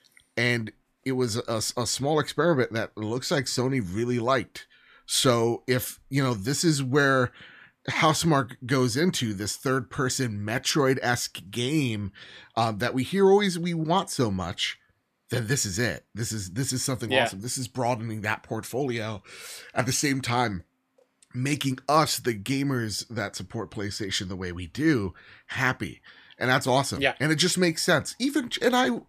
and it was a, a small experiment that looks like Sony really liked. So if you know this is where Housemark goes into this third person Metroid esque game uh, that we hear always we want so much then this is it this is this is something yeah. awesome this is broadening that portfolio at the same time making us the gamers that support playstation the way we do happy and that's awesome yeah and it just makes sense even and i